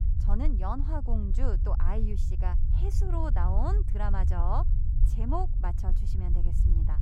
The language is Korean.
저는 연화 공주 또 아이유 씨가 해수로 나온 드라마죠. 제목 맞춰주시면 되겠습니다.